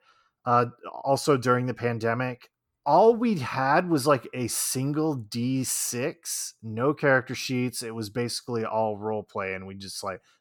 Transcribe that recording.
uh also during the pandemic all we had was like a single D6, no character sheets. It was basically all role play. And we just like,